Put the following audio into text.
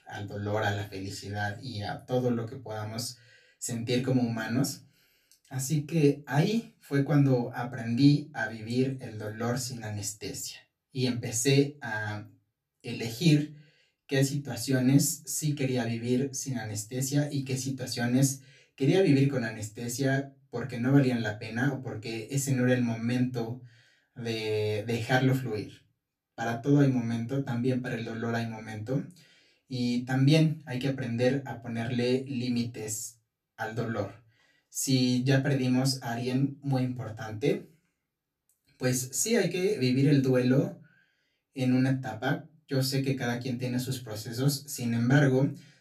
al dolor, a la felicidad y a todo lo que podamos sentir como humanos. Así que ahí fue cuando aprendí a vivir el dolor sin anestesia y empecé a elegir qué situaciones sí quería vivir sin anestesia y qué situaciones quería vivir con anestesia porque no valían la pena o porque ese no era el momento de dejarlo fluir. Para todo hay momento, también para el dolor hay momento y también hay que aprender a ponerle límites al dolor. Si ya perdimos a alguien muy importante, pues sí hay que vivir el duelo en una etapa, yo sé que cada quien tiene sus procesos, sin embargo,